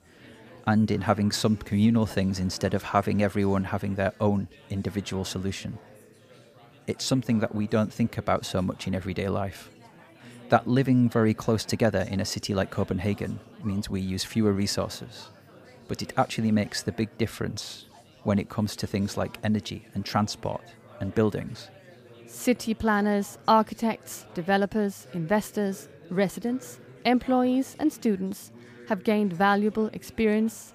and in having some communal things instead of having everyone having their own individual solution. It's something that we don't think about so much in everyday life that living very close together in a city like Copenhagen means we use fewer resources but it actually makes the big difference when it comes to things like energy and transport and buildings city planners architects developers investors residents employees and students have gained valuable experience